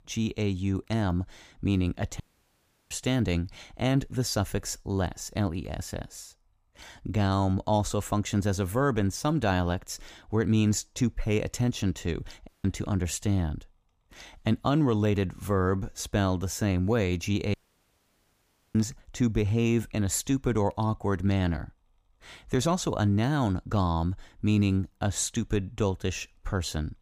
G A U M, meaning attention understanding, and the suffix less, L E S S. Gaum also functions as a verb in some dialects where it means to pay attention to and to understand. An unrelated verb spelled the same way, g-a-u-m, means to behave in a stupid or awkward manner. There is also a noun, gom, meaning a stupid, doltish person.